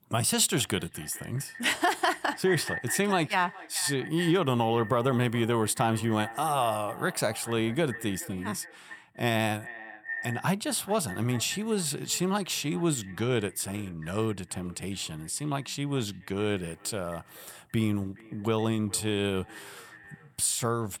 my sister's good at these things. Seriously, it seemed like yeah. you had an older brother. Maybe there was times you went, "Oh, Rick's actually good at these oh, things," yeah. and. And I just wasn't. I mean, she was, it seemed like she was good at saying no to temptation. It seemed like she was good at uh, being willing to serve